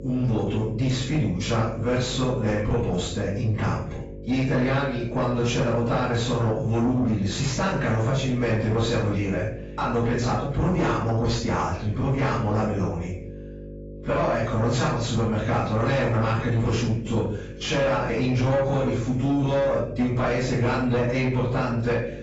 un voto di sfiducia verso le proposte in campo. Gli italiani quando c'è da votare sono volubili, si stancano facilmente possiamo dire. Hanno pensato proviamo questi altri, proviamo la meloni. Però ecco, non siamo al supermercato, non è una marca di prosciutto, c'era in gioco il futuro di un paese grande e importante